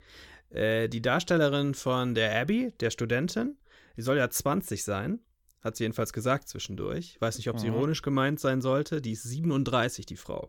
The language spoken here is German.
Äh, die Darstellerin von der Abby, der Studentin, die soll ja 20 sein, hat sie jedenfalls gesagt zwischendurch. Weiß nicht, ob sie mhm. ironisch gemeint sein sollte, die ist 37, die Frau